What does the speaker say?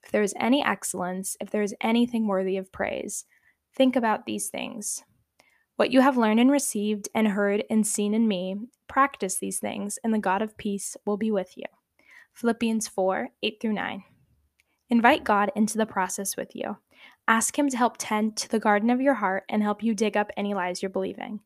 if there is any excellence, if there is anything worthy of praise, think about these things. What you have learned and received and heard and seen in me, practice these things, and the God of peace will be with you. Philippians 4 8 9. Invite God into the process with you. Ask him to help tend to the garden of your heart and help you dig up any lies you're believing.